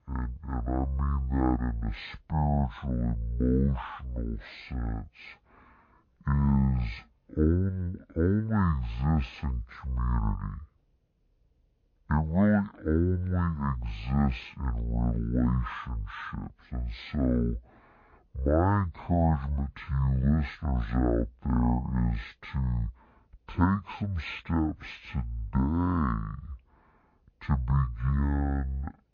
and, and i mean that in a spiritual emotional sense is on, only exists in community it really only exists in relationships and so my encouragement to you listeners out there is to take some steps today to begin